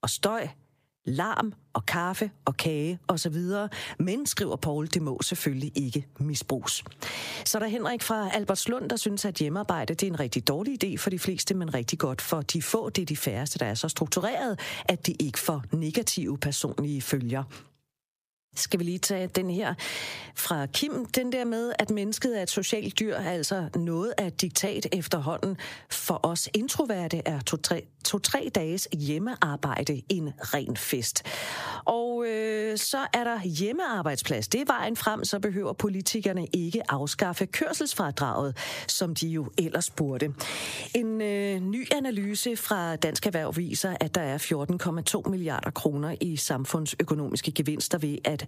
og støj, larm og kaffe og kage osv., men, skriver Paul, det må selvfølgelig ikke misbruges. Så er der Henrik fra Albertslund, der synes, at hjemmearbejde det er en rigtig dårlig idé for de fleste, men rigtig godt for de få. Det er de færreste, der er så struktureret, at det ikke får negative personlige følger. Skal vi lige tage den her... Fra Kim, den der med, at mennesket er et socialt dyr, altså noget af diktat efterhånden, for os introverte er to-tre to, tre dages hjemmearbejde en ren fest. Og øh, så er der hjemmearbejdsplads. Det er vejen frem, så behøver politikerne ikke afskaffe kørselsfradraget, som de jo ellers burde. En øh, ny analyse fra Dansk Erhverv viser, at der er 14,2 milliarder kroner i samfundsøkonomiske gevinster ved, at